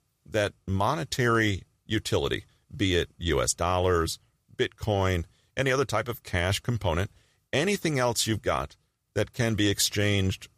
that monetary utility, be it US dollars, Bitcoin, any other type of cash component. Anything else you've got that can be exchanged